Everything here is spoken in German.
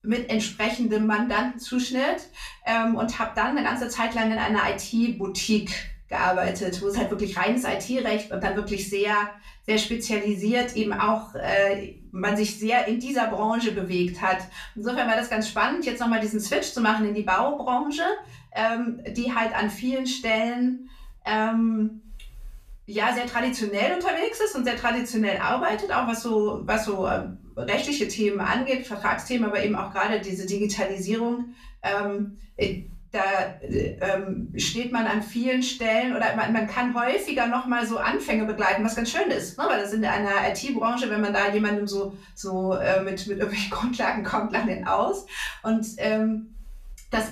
mit entsprechendem Mandantenzuschnitt ähm, und habe dann eine ganze Zeit lang in einer IT-Boutique. Gearbeitet, wo es halt wirklich reines IT-Recht und dann wirklich sehr, sehr spezialisiert eben auch äh, man sich sehr in dieser Branche bewegt hat. Insofern war das ganz spannend, jetzt nochmal diesen Switch zu machen in die Baubranche, ähm, die halt an vielen Stellen ähm, ja sehr traditionell unterwegs ist und sehr traditionell arbeitet, auch was so, was so äh, rechtliche Themen angeht, Vertragsthemen, aber eben auch gerade diese Digitalisierung, die ähm, da ähm, steht man an vielen Stellen oder man, man kann häufiger noch mal so Anfänge begleiten, was ganz schön ist, ne? weil das in einer IT-Branche, wenn man da jemandem so, so äh, mit, mit irgendwelchen Grundlagen kommt, lachen die aus. Und ähm, das,